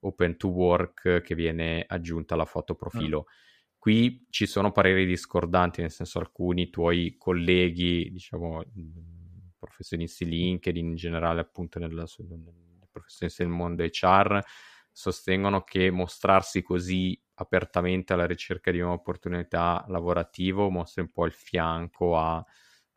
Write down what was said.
Open to Work che viene aggiunta alla foto profilo. Mm. Qui ci sono pareri discordanti nel senso alcuni tuoi colleghi, diciamo professionisti LinkedIn in generale appunto, professionisti del mondo HR, Sostengono che mostrarsi così apertamente alla ricerca di un'opportunità lavorativa mostri un po' il fianco a eh,